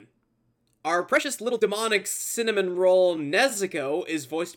Our precious little demonic cinnamon roll Nezuko is